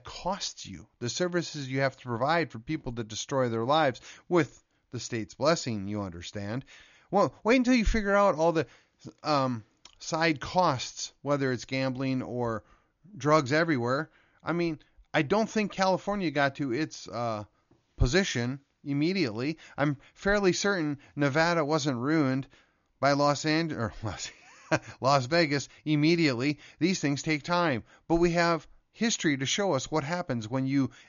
costs you the services you have to provide for people to destroy their lives with the state's blessing you understand well, wait until you figure out all the um, side costs whether it's gambling or drugs everywhere i mean i don't think california got to its uh, position immediately i'm fairly certain nevada wasn't ruined by los angeles las vegas immediately these things take time but we have history to show us what happens when you